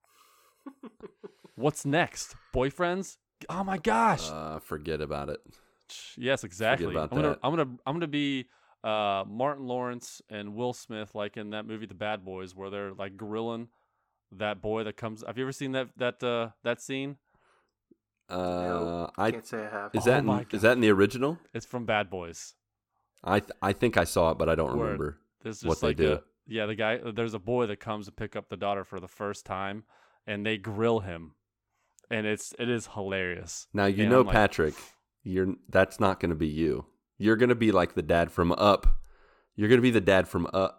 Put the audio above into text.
what's next boyfriends oh my gosh uh, forget about it yes exactly forget about I'm, gonna, that. I'm, gonna, I'm gonna i'm gonna be uh martin lawrence and will smith like in that movie the bad boys where they're like grilling that boy that comes have you ever seen that that uh that scene uh i can't say i have is oh that in, is that in the original it's from bad boys i th- i think i saw it but i don't remember where this is just what like they a, do yeah the guy there's a boy that comes to pick up the daughter for the first time and they grill him and it's it is hilarious now you and know like, patrick you're that's not gonna be you you're going to be like the dad from Up. You're going to be the dad from